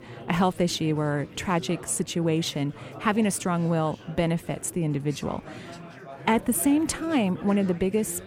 a health issue or tragic situation. Having a strong will benefits the individual. At the same time, one of the biggest